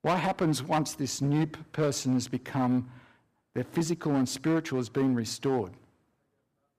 What happens once this new person has become their physical and spiritual has been restored?